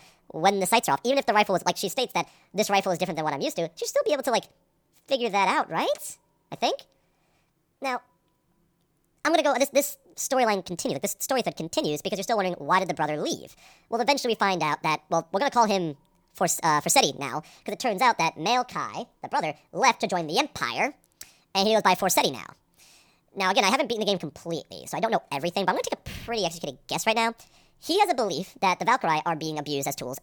when the sights are off even if the rifle was like she states that this rifle is different than what i'm used to she'd still be able to like figure that out right? i think now i'm going to go this this storyline continues like this story thread continues because you're still wondering why did the brother leave well eventually we find out that well we're going to call him for uh, Forsetti now, because it turns out that Kai the brother, left to join the Empire, and he goes by Forsetti now. Now again, I haven't beaten the game completely, so I don't know everything, but I'm going to take a pretty educated guess right now he has a belief that the valkyrie are being abused as tools